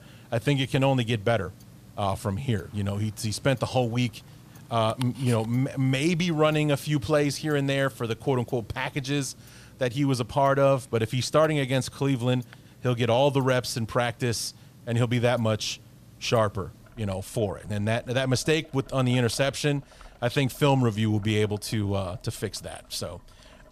I think it can only get better uh, from here. You know, he, he spent the whole week, uh, m- you know, m- maybe running a few plays here and there for the quote unquote packages that he was a part of. But if he's starting against Cleveland, he'll get all the reps in practice. And he'll be that much sharper, you know, for it. And that, that mistake with on the interception, I think film review will be able to uh, to fix that. So,